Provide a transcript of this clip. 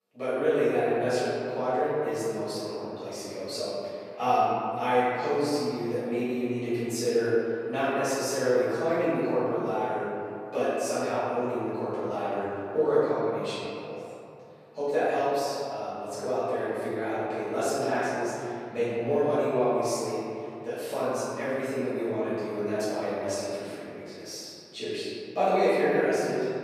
but really that investor quadrant is the most important place to go. So um, I pose to you that maybe you need to consider not necessarily climbing the corporate ladder. But somehow owning the corporate ladder or a combination of both. Hope that helps. Um, let's go out there and figure out how to pay less in taxes, make more money while we sleep, that funds everything that we want to do. And that's why investing for freedom exists. Cheers. By the way, if you're interested,